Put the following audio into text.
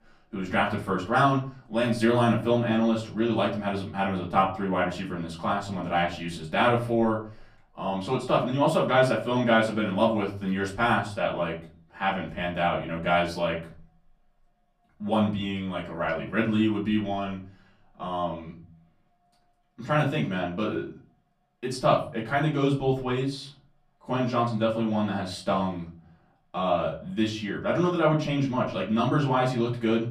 who was drafted first round. Lance Zierlein, a film analyst, really liked him, had, his, had him as a top three wide receiver in this class, someone that I actually use his data for. Um, so it's tough. And then you also have guys that film guys have been in love with in years past that, like, haven't panned out. You know, guys like one being, like, O'Reilly Ridley would be one. Um, I'm trying to think, man, but it's tough. It kind of goes both ways. Quinn Johnson, definitely one that has stung uh, this year. But I don't know that I would change much. Like, numbers-wise, he looked good.